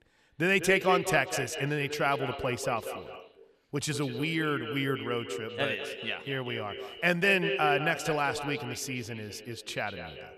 Then they take on Texas. And then they travel to play South Florida, which is a weird, weird road trip. It is. Yeah. Here we are. And then uh, next to last week in the season is, is Chattanooga.